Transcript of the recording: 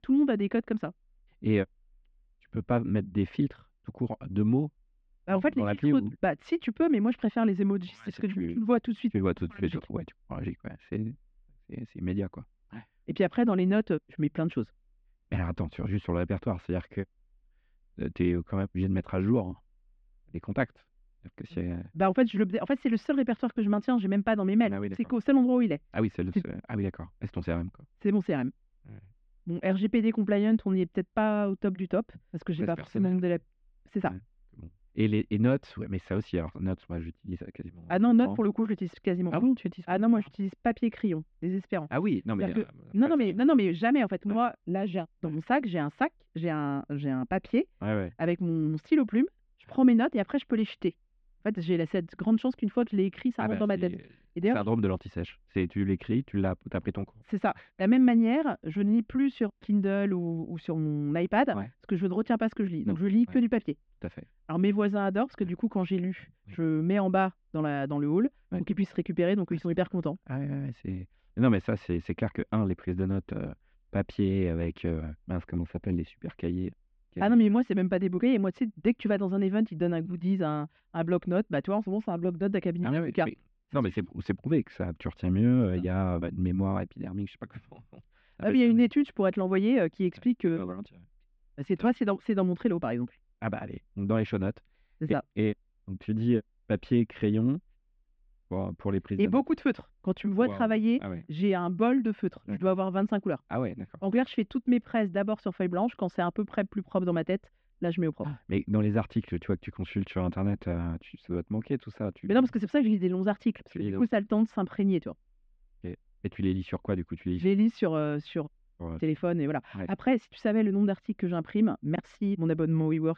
tout le monde a des codes comme ça. Et euh, tu ne peux pas mettre des filtres tout court de mots alors, donc, En fait, les rappeler, filtres. Vous... Ou... Bah, si tu peux, mais moi, je préfère les emojis, ouais, c'est, c'est ce que plus... tu le vois tout de suite. Tu le vois tout de suite. Tout. Ouais, tu... oh, j'ai... Ouais, c'est... C'est... c'est immédiat, quoi. Ouais. Et puis après, dans les notes, je mets plein de choses. Mais alors, attends, tu juste sur le répertoire, c'est-à-dire que tu es quand même obligé de mettre à jour. Hein les contacts. Donc, a... bah, en fait, je le... En fait, c'est le seul répertoire que je maintiens, j'ai même pas dans mes mails. Ah, oui, c'est qu'au seul endroit où il est. Ah oui, c'est le... c'est... Ah, oui d'accord. Est-ce ton CRM quoi. C'est mon CRM. Ouais. Bon, RGPD compliant, on y est peut-être pas au top du top parce que je n'ai pas personne, forcément de la C'est ça. Ouais. C'est bon. Et les Et notes ouais, mais ça aussi. Alors, notes moi j'utilise ça quasiment Ah non, notes pour le coup, je l'utilise quasiment pas. Ah, bon ah non, moi j'utilise papier crayon, désespérant. Ah oui, non c'est mais, mais, que... non, mais... non non mais jamais en fait. Ouais. Moi, là, j'ai un... dans mon sac, j'ai un sac, j'ai un j'ai un papier avec mon stylo plume. Je prends mes notes et après je peux les jeter. En fait, j'ai cette grande chance qu'une fois que je l'ai écrit, ça rentre ah ben, dans ma c'est, tête. Et d'ailleurs, c'est un syndrome de l'anti sèche. Tu l'écris, tu l'as, tu pris ton cours. C'est ça. De la même manière, je ne lis plus sur Kindle ou, ou sur mon iPad ouais. parce que je ne retiens pas ce que je lis. Donc, non. je lis ouais. que du papier. Tout à fait. Alors, mes voisins adorent parce que ouais. du coup, quand j'ai lu, ouais. je mets en bas dans, la, dans le hall ouais. pour ouais. qu'ils puissent récupérer. Donc, oui. ils sont c'est... hyper contents. Ah, ouais, ouais, ouais, c'est... Non, mais ça, c'est, c'est clair que, un, les prises de notes euh, papier avec euh, ce comment ça s'appelle, les super cahiers. Okay. Ah non, mais moi, c'est même pas des et Moi, tu sais, dès que tu vas dans un event, ils donne donnent un goodies, un, un bloc-notes. Bah, toi, en ce moment, c'est un bloc-notes d'un cabine Non, mais c'est prouvé que ça, tu retiens mieux. Il euh, un... y a bah, une mémoire épidermique, je sais pas comment. Ah, il y a une mais... étude, je pourrais te l'envoyer, euh, qui explique ouais. que. Oh, c'est toi, c'est dans, c'est dans mon Trello, par exemple. Ah, bah, allez, dans les show notes c'est et, ça. et donc, tu dis papier, crayon. Pour les prises. Et de... beaucoup de feutres. Quand tu me vois wow. travailler, ah ouais. j'ai un bol de feutres. Je dois avoir 25 couleurs. Ah ouais, d'accord. En clair, je fais toutes mes presses d'abord sur feuille blanche. Quand c'est à peu près plus propre dans ma tête, là, je mets au propre. Ah, mais dans les articles tu vois, que tu consultes sur Internet, euh, tu, ça doit te manquer tout ça. Tu... Mais non, parce que c'est pour ça que je lis des longs articles. Parce tu que du donc... coup, ça a le temps de s'imprégner. Tu vois. Okay. Et tu les lis sur quoi du coup tu les lis Je les lis sur. Euh, sur... Oh, téléphone et voilà ouais. après si tu savais le nombre d'articles que j'imprime merci mon abonnement